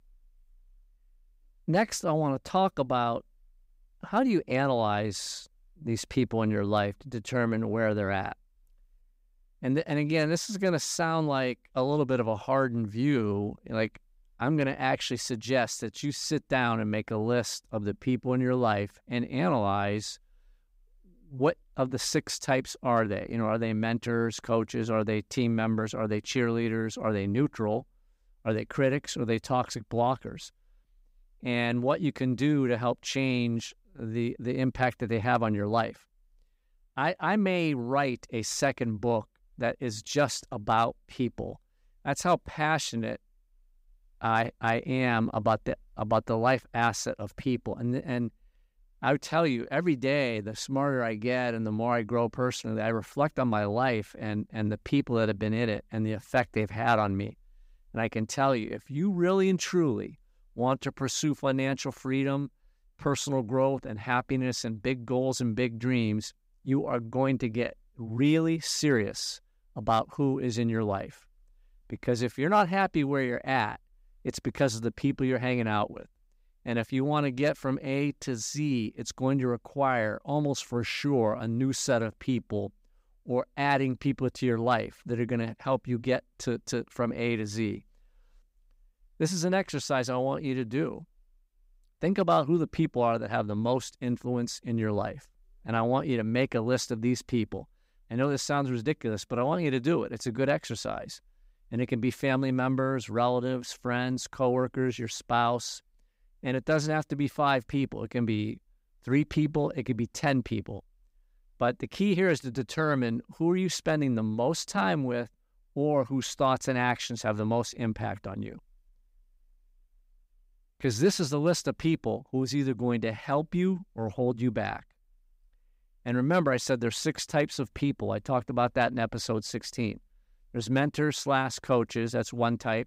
Next, I want to talk about how do you analyze these people in your life to determine where they're at? And, th- and again, this is going to sound like a little bit of a hardened view. Like, I'm going to actually suggest that you sit down and make a list of the people in your life and analyze what of the six types are they? You know, are they mentors, coaches, are they team members? Are they cheerleaders? Are they neutral? Are they critics? Are they toxic blockers? And what you can do to help change the the impact that they have on your life. I I may write a second book that is just about people. That's how passionate I I am about the about the life asset of people. And and I would tell you every day, the smarter I get and the more I grow personally, I reflect on my life and, and the people that have been in it and the effect they've had on me. And I can tell you if you really and truly want to pursue financial freedom, personal growth, and happiness and big goals and big dreams, you are going to get really serious about who is in your life. Because if you're not happy where you're at, it's because of the people you're hanging out with. And if you want to get from A to Z, it's going to require almost for sure a new set of people or adding people to your life that are going to help you get to, to, from A to Z. This is an exercise I want you to do. Think about who the people are that have the most influence in your life. And I want you to make a list of these people. I know this sounds ridiculous, but I want you to do it. It's a good exercise. And it can be family members, relatives, friends, coworkers, your spouse and it doesn't have to be five people it can be three people it could be ten people but the key here is to determine who are you spending the most time with or whose thoughts and actions have the most impact on you because this is the list of people who is either going to help you or hold you back and remember i said there's six types of people i talked about that in episode 16 there's mentors slash coaches that's one